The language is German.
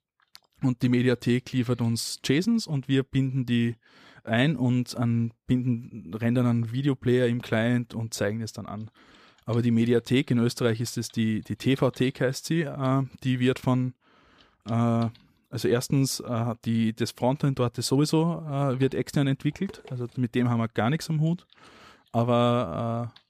und die Mediathek liefert uns JSONs und wir binden die ein und an binden rendern einen Videoplayer im Client und zeigen es dann an. Aber die Mediathek in Österreich ist es die die TVT heißt sie. Die wird von also erstens die das Frontend dort sowieso wird extern entwickelt also mit dem haben wir gar nichts am Hut. Aber